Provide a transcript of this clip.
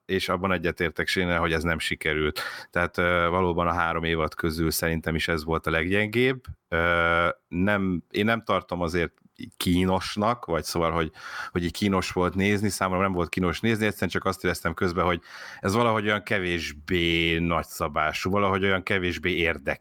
és abban egyetértek hogy ez nem sikerült. Tehát e, valóban a három évad közül szerintem is ez volt a leggyengébb. E, nem, én nem tartom azért kínosnak, vagy szóval, hogy, hogy egy kínos volt nézni, számomra nem volt kínos nézni, egyszerűen csak azt éreztem közben, hogy ez valahogy olyan kevésbé nagyszabású, valahogy olyan kevésbé